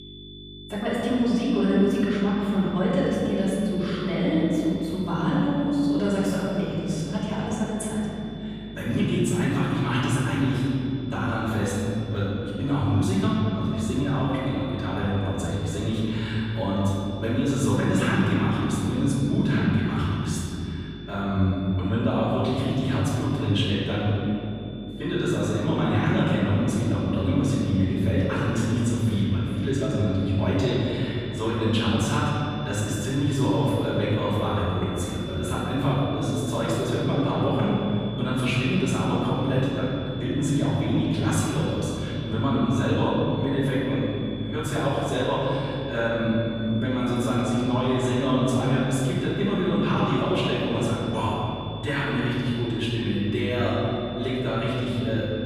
Sag mal, ist die Musik oder der Musikgeschmack von heute, ist dir das zu schnell, zu, zu wahllos? Oder sagst du, ach nee, das hat ja alles seine Zeit? Bei mir geht es einfach, ich mache das eigentlich daran fest, weil ich bin auch Musiker, also ich singe auch, spiele auch Gitarre, hauptsächlich singe ich. Und bei mir ist es so, wenn es handgemacht ist und wenn es gut handgemacht ist, ähm, und wenn da auch wirklich richtig Herzblut drin steckt, dann finde das also immer meine Anerkennung. Es gibt auch moderne Musik, die mir gefällt, allerdings nicht so viel, weil vieles, was man natürlich heute so in den Charts hat, das ist ziemlich so auf Wegwerfware produziert, weil das halt einfach, das ist Zeugs, das hört man ein paar Wochen und dann verschwindet das aber komplett. Da bilden sich auch wenig Klassiker raus. Und wenn man selber im Endeffekt, man hört es ja auch selber, ähm, wenn man sozusagen sich neue Sänger und so anhört, es gibt dann immer wieder ein paar, die rausstechen, wo man sagt, wow. Der hat eine richtig gute Stimme. Der legt da richtig äh,